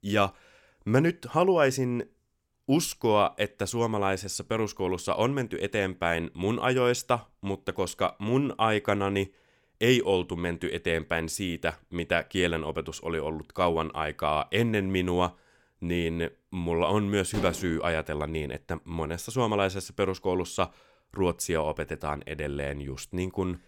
Ja mä nyt haluaisin. Uskoa, että suomalaisessa peruskoulussa on menty eteenpäin mun ajoista, mutta koska mun aikanani ei oltu menty eteenpäin siitä, mitä kielenopetus oli ollut kauan aikaa ennen minua, niin mulla on myös hyvä syy ajatella niin, että monessa suomalaisessa peruskoulussa ruotsia opetetaan edelleen just niin kuin